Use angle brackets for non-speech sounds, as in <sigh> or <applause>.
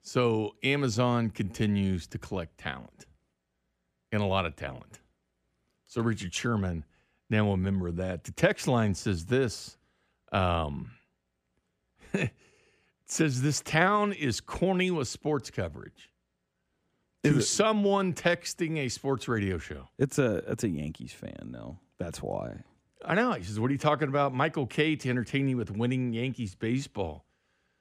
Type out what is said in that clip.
so amazon continues to collect talent and a lot of talent so richard sherman now a member of that the text line says this um, <laughs> it says this town is corny with sports coverage to someone texting a sports radio show. It's a it's a Yankees fan, though. That's why. I know. He says, What are you talking about? Michael K to entertain you with winning Yankees baseball.